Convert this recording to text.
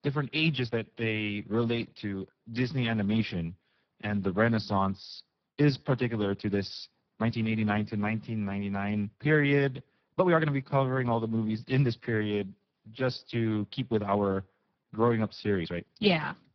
different ages that they relate to disney animation and the renaissance is particular to this 1989 to 1999 period but we are going to be covering all the movies in this period just to keep with our growing up series right yeah